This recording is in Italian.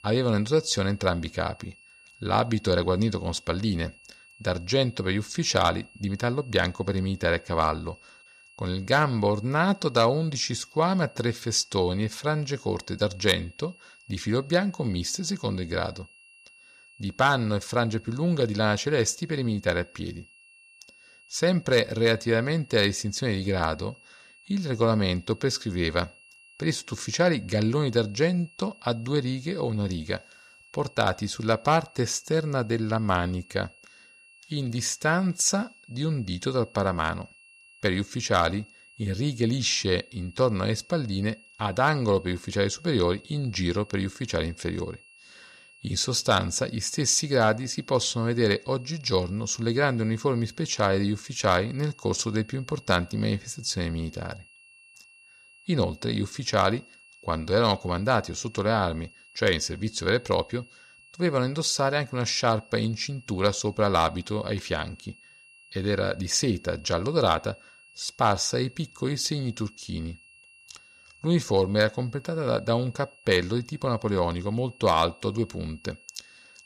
avevano in dotazione entrambi i capi: l'abito era guarnito con spalline, d'argento per gli ufficiali, di metallo bianco per i militari a cavallo con il gambo ornato da undici squame a tre festoni e frange corte d'argento di filo bianco miste secondo il grado, di panno e frange più lunga di lana celesti per i militari a piedi. Sempre relativamente alla distinzione di grado, il regolamento prescriveva per i sottufficiali galloni d'argento a due righe o una riga, portati sulla parte esterna della manica, in distanza di un dito dal paramano per gli ufficiali in righe lisce intorno alle spalline ad angolo per gli ufficiali superiori, in giro per gli ufficiali inferiori. In sostanza, gli stessi gradi si possono vedere oggigiorno sulle grandi uniformi speciali degli ufficiali nel corso delle più importanti manifestazioni militari. Inoltre, gli ufficiali, quando erano comandati o sotto le armi, cioè in servizio vero e proprio, dovevano indossare anche una sciarpa in cintura sopra l'abito ai fianchi. Ed era di seta giallo-dorata sparsa ai piccoli segni turchini. L'uniforme era completata da un cappello di tipo napoleonico molto alto, a due punte.